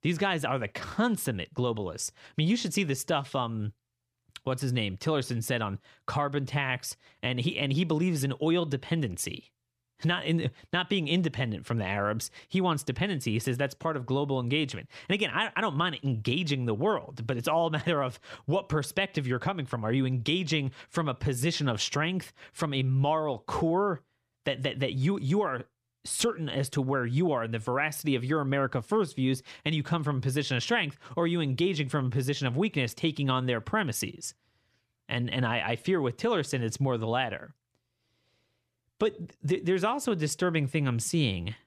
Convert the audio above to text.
These guys are the consummate globalists. I mean, you should see the stuff, um, what's his name, Tillerson said on carbon tax, and he, and he believes in oil dependency. Not in, not being independent from the Arabs, he wants dependency. He says that's part of global engagement. And again, I, I don't mind engaging the world, but it's all a matter of what perspective you're coming from. Are you engaging from a position of strength, from a moral core that, that, that you, you are certain as to where you are in the veracity of your America First views, and you come from a position of strength? Or are you engaging from a position of weakness, taking on their premises? And, and I, I fear with Tillerson, it's more the latter but th- there's also a disturbing thing i'm seeing